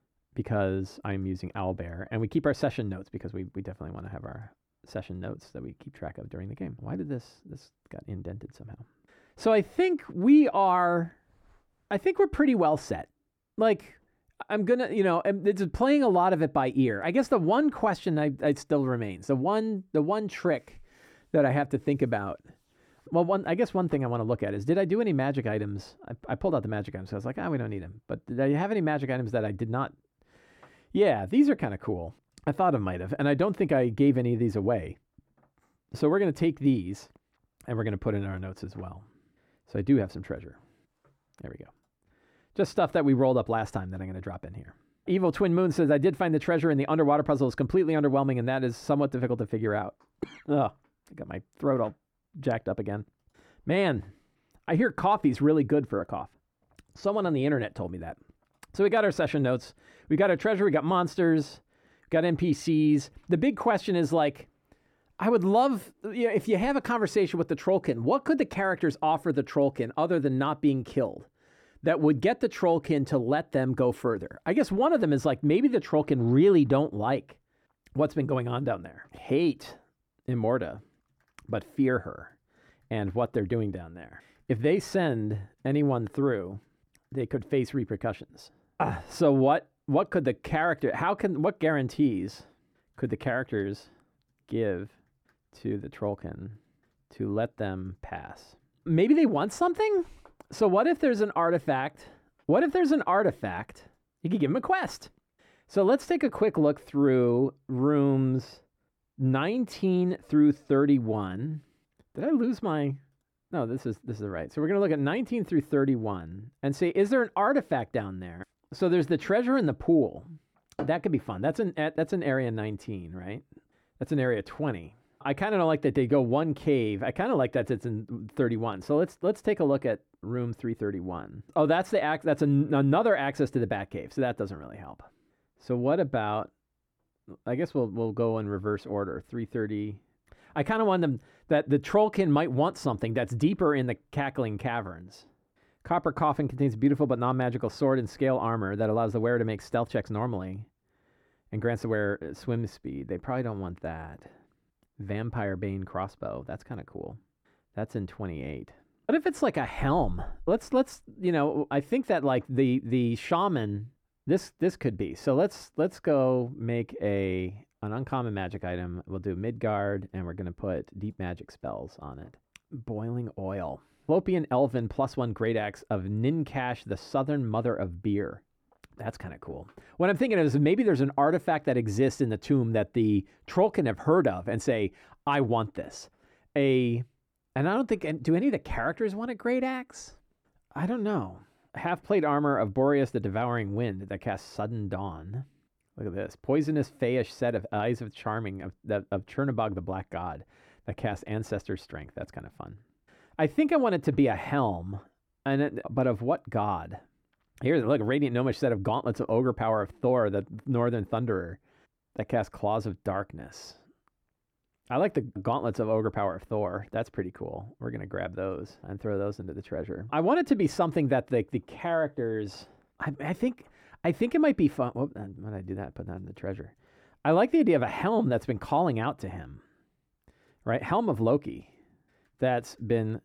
because I'm using owlbear and we keep our session notes because we, we definitely want to have our... Session notes that we keep track of during the game. Why did this this got indented somehow? So I think we are, I think we're pretty well set. Like I'm gonna, you know, it's playing a lot of it by ear. I guess the one question I still remains. The one, the one trick that I have to think about. Well, one, I guess one thing I want to look at is, did I do any magic items? I, I pulled out the magic items. So I was like, ah, oh, we don't need them. But did I have any magic items that I did not? Yeah, these are kind of cool. I thought I might have, and I don't think I gave any of these away. So we're gonna take these and we're gonna put in our notes as well. So I do have some treasure. There we go. Just stuff that we rolled up last time that I'm gonna drop in here. Evil Twin Moon says I did find the treasure in the underwater puzzle is completely underwhelming and that is somewhat difficult to figure out. oh, I got my throat all jacked up again. Man, I hear coffee's really good for a cough. Someone on the internet told me that. So we got our session notes. We got our treasure, we got monsters. Got NPCs. The big question is like, I would love you know, if you have a conversation with the Trollkin, what could the characters offer the Trollkin other than not being killed that would get the Trollkin to let them go further? I guess one of them is like, maybe the Trollkin really don't like what's been going on down there. Hate Immorta, but fear her and what they're doing down there. If they send anyone through, they could face repercussions. Uh, so what? What could the character? How can what guarantees could the characters give to the trollkin to let them pass? Maybe they want something. So what if there's an artifact? What if there's an artifact? You could give them a quest. So let's take a quick look through rooms nineteen through thirty-one. Did I lose my? No, this is this is right. So we're gonna look at nineteen through thirty-one and say, is there an artifact down there? So there's the treasure in the pool. That could be fun. That's an that's an area 19, right? That's an area 20. I kind of don't like that they go one cave. I kind of like that it's in 31. So let's let's take a look at room 331. Oh, that's the act that's an, another access to the bat cave. So that doesn't really help. So what about I guess we'll we'll go in reverse order. 330. I kind of want them that the trollkin might want something that's deeper in the cackling caverns. Copper coffin contains beautiful but non-magical sword and scale armor that allows the wearer to make stealth checks normally and grants the wearer swim speed. They probably don't want that. Vampire Bane Crossbow. That's kind of cool. That's in 28. What if it's like a helm? Let's let's, you know, I think that like the the shaman, this this could be. So let's let's go make a an uncommon magic item. We'll do mid and we're gonna put deep magic spells on it. Boiling oil. Lopian elven plus one great axe of Nincash, the southern mother of beer. That's kind of cool. What I'm thinking is maybe there's an artifact that exists in the tomb that the troll can have heard of and say, "I want this." A, and I don't think do any of the characters want a great axe. I don't know. Half plate armor of Boreas, the devouring wind that casts sudden dawn. Look at this. Poisonous, feyish set of eyes of charming of the, of Chernabog, the black god, that casts ancestor strength. That's kind of fun. I think I want it to be a helm, and it, but of what god? Here's it, look, radiant gnomish set of gauntlets of ogre power of Thor, the northern thunderer, that casts claws of darkness. I like the gauntlets of ogre power of Thor. That's pretty cool. We're going to grab those and throw those into the treasure. I want it to be something that the, the characters i think I think it might be fun Oop, when i do that put that in the treasure i like the idea of a helm that's been calling out to him right helm of loki that's been